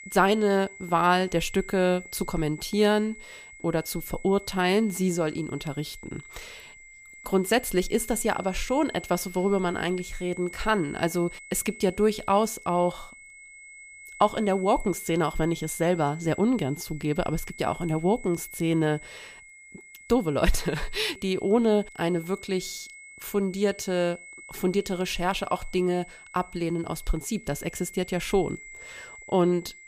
seine Wahl der Stücke zu kommentieren oder zu verurteilen. Sie soll ihn unterrichten. Grundsätzlich ist das ja aber schon etwas, worüber man eigentlich reden kann. Also es gibt ja durchaus auch, auch in der Walking-Szene, auch wenn ich es selber sehr ungern zugebe, aber es gibt ja auch in der Walking-Szene, Dove Leute, die ohne eine wirklich fundierte, fundierte Recherche auch Dinge ablehnen aus Prinzip. Das existiert ja schon. Und